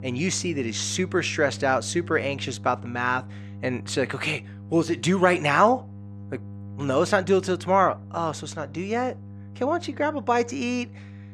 and you see that he's super stressed out, super anxious about the math, and it's like, okay, well, is it due right now? Like, well, no, it's not due until tomorrow. Oh, so it's not due yet? Okay, why don't you grab a bite to eat,